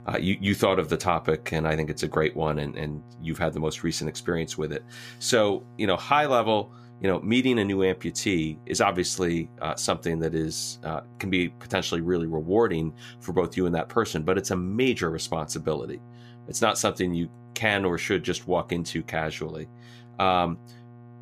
you you thought of the topic, and I think it's a great one, and and you've had the most recent experience with it. So you know, high level, you know, meeting a new amputee is obviously uh, something that is uh, can be potentially really rewarding for both you and that person, but it's a major responsibility. It's not something you can or should just walk into casually. Um,